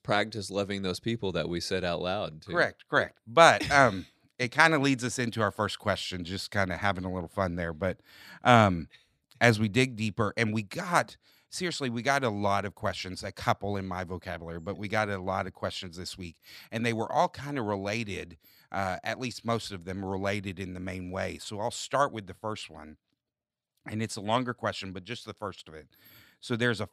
practice loving those people that we said out loud. Too. Correct, correct. But um, it kind of leads us into our first question, just kind of having a little fun there. But um, as we dig deeper, and we got. Seriously, we got a lot of questions, a couple in my vocabulary, but we got a lot of questions this week. And they were all kind of related, uh, at least most of them related in the main way. So I'll start with the first one. And it's a longer question, but just the first of it. So there's a